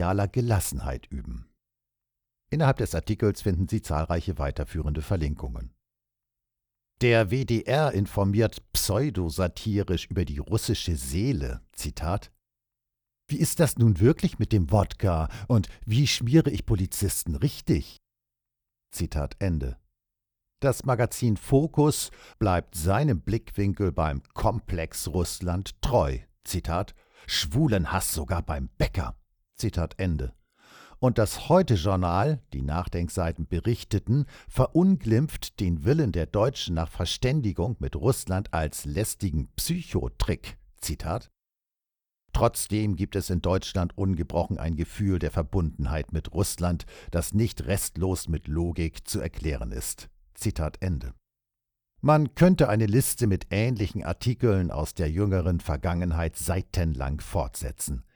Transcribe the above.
Gelassenheit üben. Innerhalb des Artikels finden Sie zahlreiche weiterführende Verlinkungen. Der WDR informiert pseudosatirisch über die russische Seele, Zitat. Wie ist das nun wirklich mit dem Wodka und wie schmiere ich Polizisten richtig? Zitat Ende. Das Magazin Focus bleibt seinem Blickwinkel beim Komplex Russland treu. Zitat Schwulenhass sogar beim Bäcker. Zitat Ende. Und das heute Journal, die Nachdenkseiten berichteten verunglimpft den Willen der Deutschen nach Verständigung mit Russland als lästigen Psychotrick. Zitat Trotzdem gibt es in Deutschland ungebrochen ein Gefühl der Verbundenheit mit Russland, das nicht restlos mit Logik zu erklären ist. Zitat Ende. Man könnte eine Liste mit ähnlichen Artikeln aus der jüngeren Vergangenheit seitenlang fortsetzen.